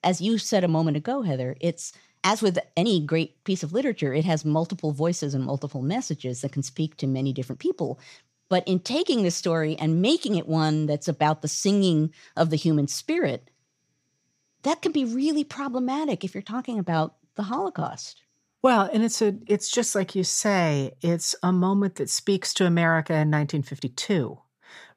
As you said a moment ago, Heather, it's as with any great piece of literature, it has multiple voices and multiple messages that can speak to many different people. But in taking this story and making it one that's about the singing of the human spirit, that can be really problematic if you're talking about the Holocaust. Well, and it's, a, it's just like you say, it's a moment that speaks to America in 1952